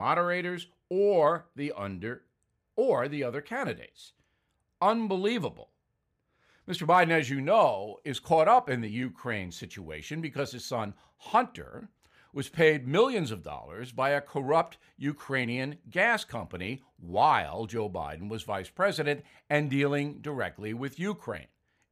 or the under or the other candidates unbelievable Mr. Biden as you know is caught up in the Ukraine situation because his son Hunter was paid millions of dollars by a corrupt Ukrainian gas company while Joe Biden was vice president and dealing directly with Ukraine.